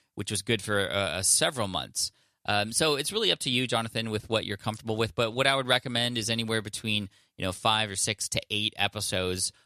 which was good for uh, several months. Um, so it's really up to you jonathan with what you're comfortable with but what i would recommend is anywhere between you know five or six to eight episodes